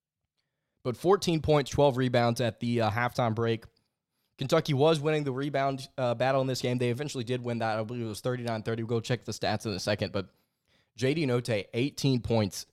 but 14 points 12 rebounds at the uh, halftime break kentucky was winning the rebound uh, battle in this game they eventually did win that i believe it was 39-30 we'll go check the stats in a second but j.d Note, 18 points